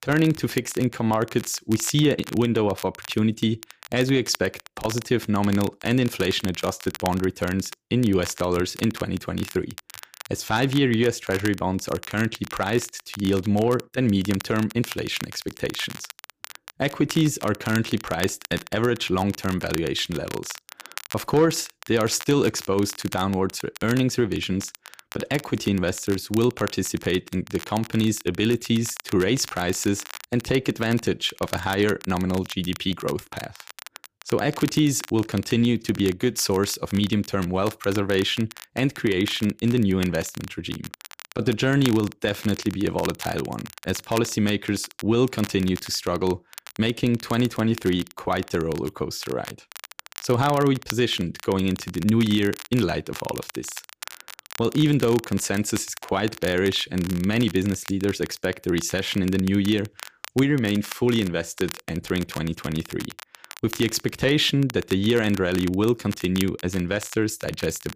Turning to fixed income markets, we see a window of opportunity as we expect positive nominal and inflation adjusted bond returns in US dollars in 2023. As five-year u.s. treasury bonds are currently priced to yield more than medium-term inflation expectations. equities are currently priced at average long-term valuation levels. of course, they are still exposed to downward earnings revisions, but equity investors will participate in the company's abilities to raise prices and take advantage of a higher nominal gdp growth path. So equities will continue to be a good source of medium-term wealth preservation and creation in the new investment regime. But the journey will definitely be a volatile one as policymakers will continue to struggle, making 2023 quite a rollercoaster ride. So how are we positioned going into the new year in light of all of this? Well, even though consensus is quite bearish and many business leaders expect a recession in the new year, we remain fully invested entering 2023. With the expectation that the year end rally will continue as investors digest a